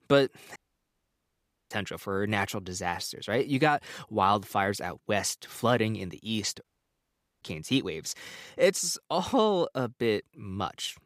But potential for natural disasters, right? You got wildfires out west, flooding in the east, hurricanes, heat waves. It's all a bit much.